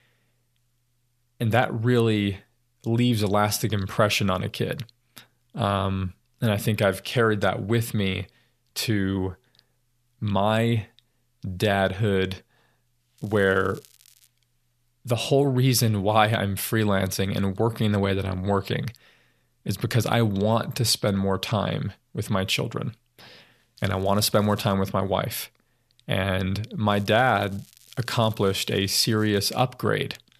And that really leaves a lasting impression on a kid. Um and I think I've carried that with me to my dadhood, where the whole reason why I'm freelancing and working the way that I'm working is because I want to spend more time with my children and I want to spend more time with my wife. And my dad accomplished a serious upgrade